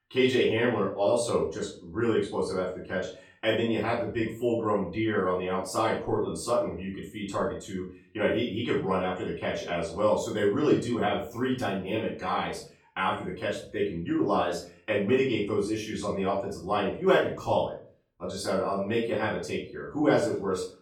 KJ Hamler also just really explosive after the catch, and then you have the big full grown deer on the outside, Cortland Sutton, who you could feed target to. You know, he he could run after the catch as well. So they really do have three dynamic guys after the catch that they can utilize and mitigate those issues on the offensive line. If you had to call it, I'll just have, I'll make you have a take here. Who has it worse?